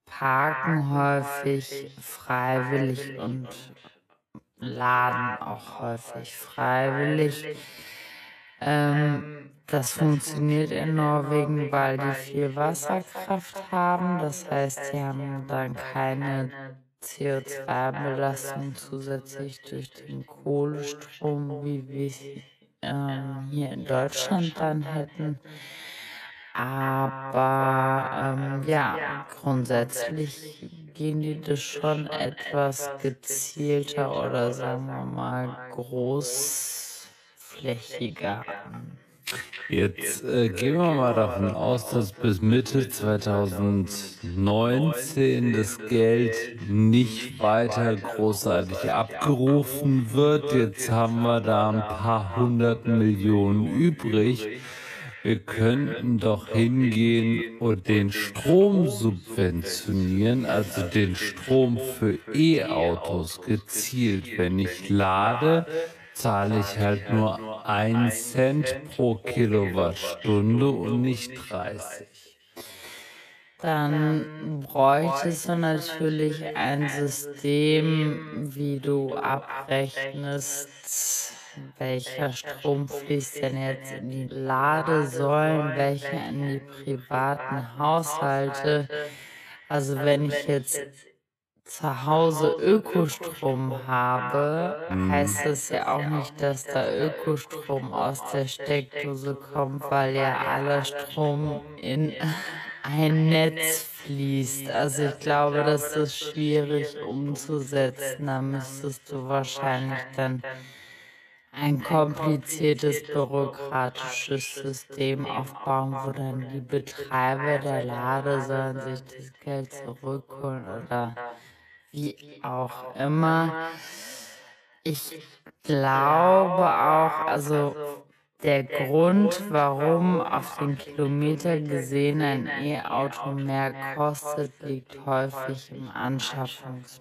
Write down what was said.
parken häufig freiwillig und laden auch häufig freiwillig. Ähm, das funktioniert in Norwegen, weil die viel Wasserkraft haben. Das heißt, die haben dann keine... CO2-Belastung zusätzlich durch den Kohlestrom, wie wir es ähm, hier in Deutschland dann hätten. Aber ähm, ja, grundsätzlich gehen die das schon etwas gezielter oder sagen wir mal großflächiger an. Jetzt äh, gehen wir mal davon aus, dass bis Mitte 2019 das Geld nicht weiter großartig abgerufen wird. Jetzt haben wir da ein paar hundert Millionen übrig. Wir könnten doch hingehen und den Strom subventionieren, also den Strom für E-Autos gezielt. Wenn ich lade, zahle ich halt nur ein Cent pro Kilowattstunde und nicht 30 dann bräuchte es natürlich ein System, wie du abrechnest, welcher Strom fließt denn jetzt in die Ladesäulen, welcher in die privaten Haushalte. Also wenn ich jetzt zu Hause Ökostrom habe, mhm. heißt das ja auch nicht, dass da Ökostrom aus der Steckdose kommt, weil ja aller Strom in ein Netz fließt. Also ich glaube, das ist schwierig umzusetzen. Da müsstest du wahrscheinlich dann ein kompliziertes, bürokratisches System aufbauen, wo dann die Betreiber der Ladesäulen sich das Geld zurückholen oder wie auch immer. Ich glaube auch, also... Der Grund, warum auf den Kilometer gesehen ein E-Auto mehr kostet, liegt häufig im